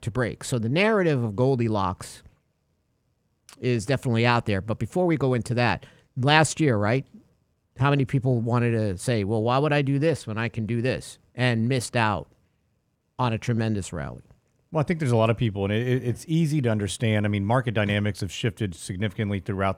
to break. So the narrative of Goldilocks is definitely out there. But before we go into that, last year, right, how many people wanted to say, Well, why would I do this when I can do this? and missed out on a tremendous rally. Well, I think there's a lot of people, and it, it's easy to understand. I mean, market dynamics have shifted significantly throughout